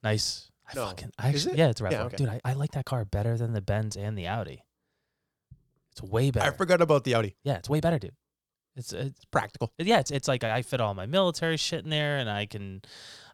I actually it? yeah, it's a RAV4. Yeah, okay. Dude, I, I like that car better than the Benz and the Audi. It's way better. I forgot about the Audi. Yeah, it's way better, dude. It's, it's practical. Yeah, it's, it's like I, I fit all my military shit in there, and I can,